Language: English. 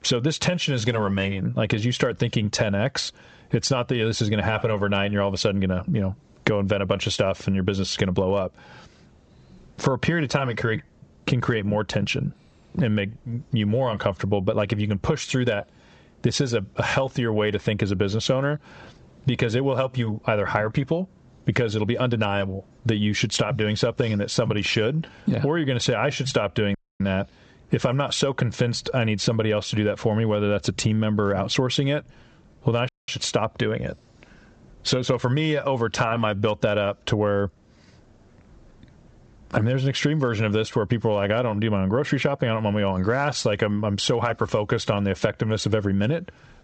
so this tension is going to remain. Like as you start thinking 10x, it's not that you know, this is going to happen overnight, and you're all of a sudden going to you know. Go invent a bunch of stuff, and your business is going to blow up. For a period of time, it cre- can create more tension and make you more uncomfortable. But like, if you can push through that, this is a healthier way to think as a business owner because it will help you either hire people because it'll be undeniable that you should stop doing something, and that somebody should. Yeah. Or you're going to say, "I should stop doing that if I'm not so convinced I need somebody else to do that for me, whether that's a team member outsourcing it. Well, then I should stop doing it." So, so for me over time i built that up to where i mean there's an extreme version of this where people are like i don't do my own grocery shopping i don't want me go on grass like i'm, I'm so hyper focused on the effectiveness of every minute